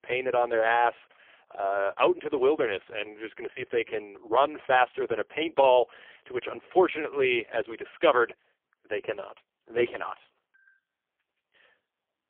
painted on their ass uh, out into the wilderness and just going to see if they can run faster than a paintball to which unfortunately as we discovered they cannot they cannot